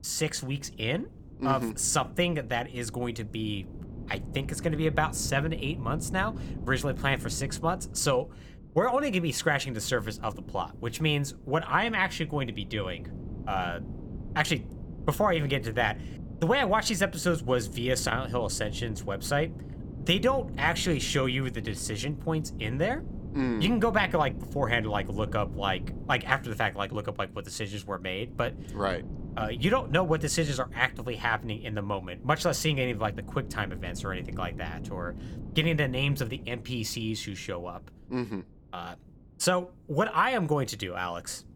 six weeks in of mm-hmm. something that is going to be, I think it's going to be about seven to eight months now, originally planned for six months. So we're only going to be scratching the surface of the plot, which means what I'm actually going to be doing, uh, actually, before I even get to that, the way I watched these episodes was via Silent Hill Ascension's website. They don't actually show you the decision points in there. Mm. You can go back and like beforehand, and like look up like like after the fact, like look up like what decisions were made, but right, uh, you don't know what decisions are actively happening in the moment, much less seeing any of like the quick time events or anything like that, or getting the names of the NPCs who show up. Mm-hmm. Uh, so what I am going to do, Alex,